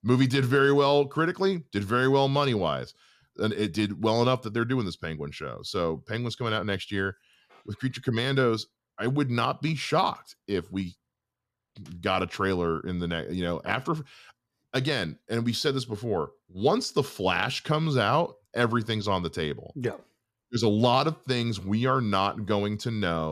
Movie did very well critically, did very well money wise, and it did well enough that they're doing this penguin show. So penguins coming out next year with Creature Commandos. I would not be shocked if we got a trailer in the next, you know, after again. And we said this before. Once the Flash comes out, everything's on the table. Yeah. There's a lot of things we are not going to